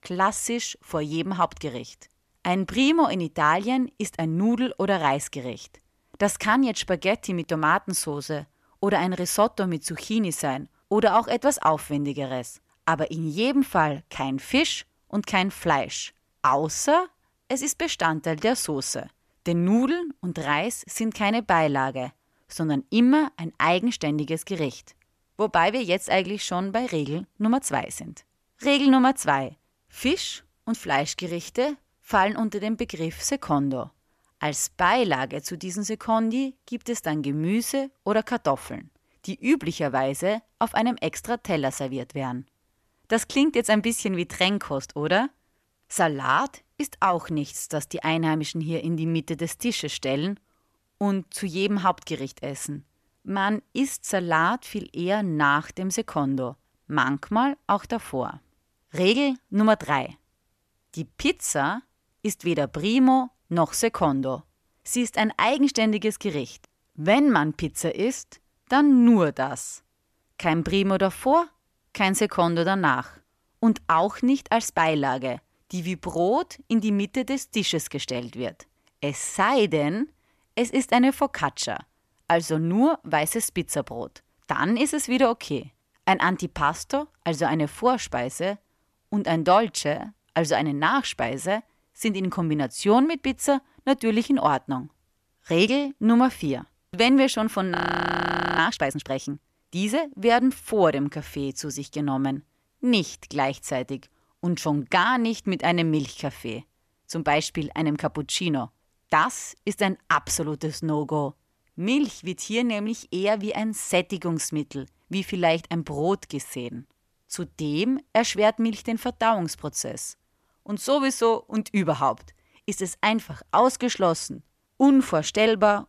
klassisch vor jedem Hauptgericht. Ein Primo in Italien ist ein Nudel- oder Reisgericht. Das kann jetzt Spaghetti mit Tomatensauce oder ein Risotto mit Zucchini sein oder auch etwas Aufwendigeres, aber in jedem Fall kein Fisch und kein Fleisch, außer es ist Bestandteil der Soße. Denn Nudeln und Reis sind keine Beilage, sondern immer ein eigenständiges Gericht. Wobei wir jetzt eigentlich schon bei Regel Nummer 2 sind. Regel Nummer 2: Fisch- und Fleischgerichte fallen unter den Begriff Sekondo. Als Beilage zu diesen Sekondi gibt es dann Gemüse oder Kartoffeln, die üblicherweise auf einem extra Teller serviert werden. Das klingt jetzt ein bisschen wie Tränkkost, oder? Salat ist auch nichts, das die Einheimischen hier in die Mitte des Tisches stellen und zu jedem Hauptgericht essen. Man isst Salat viel eher nach dem Secondo, manchmal auch davor. Regel Nummer 3. Die Pizza ist weder Primo noch Secondo. Sie ist ein eigenständiges Gericht. Wenn man Pizza isst, dann nur das. Kein Primo davor, kein Secondo danach und auch nicht als Beilage. Die wie Brot in die Mitte des Tisches gestellt wird. Es sei denn, es ist eine Focaccia, also nur weißes Pizzabrot. Dann ist es wieder okay. Ein Antipasto, also eine Vorspeise, und ein Dolce, also eine Nachspeise, sind in Kombination mit Pizza natürlich in Ordnung. Regel Nummer 4: Wenn wir schon von Nachspeisen sprechen, diese werden vor dem Kaffee zu sich genommen, nicht gleichzeitig. Und schon gar nicht mit einem Milchkaffee, zum Beispiel einem Cappuccino. Das ist ein absolutes No-Go. Milch wird hier nämlich eher wie ein Sättigungsmittel, wie vielleicht ein Brot gesehen. Zudem erschwert Milch den Verdauungsprozess. Und sowieso und überhaupt ist es einfach ausgeschlossen, unvorstellbar